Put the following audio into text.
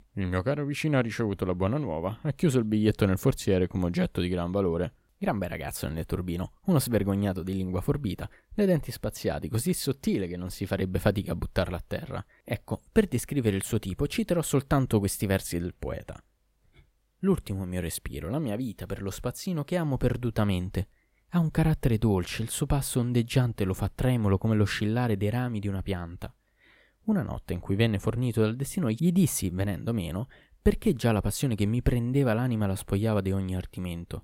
«Il mio caro vicino ha ricevuto la buona nuova, ha chiuso il biglietto nel forziere come oggetto di gran valore». Gran bel ragazzo il Netturbino, uno svergognato di lingua forbita, le denti spaziati così sottile che non si farebbe fatica a buttarla a terra. Ecco, per descrivere il suo tipo citerò soltanto questi versi del poeta. «L'ultimo mio respiro, la mia vita per lo spazzino che amo perdutamente». Ha un carattere dolce, il suo passo ondeggiante lo fa tremolo come l'oscillare dei rami di una pianta. Una notte in cui venne fornito dal destino, gli dissi, venendo meno, perché già la passione che mi prendeva l'anima la spogliava di ogni artimento.